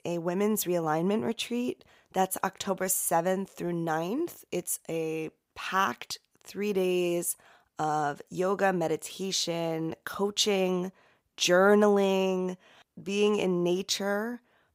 a women's realignment retreat that's October 7th through 9th. It's a packed three days of yoga, meditation, coaching, journaling, being in nature.